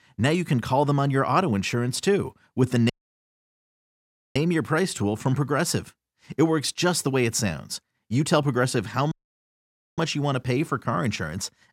Now you can call them on your auto insurance too with the Name Your Price tool from Progressive. It works just the way it sounds. You tell Progressive how much you want to pay for car insurance,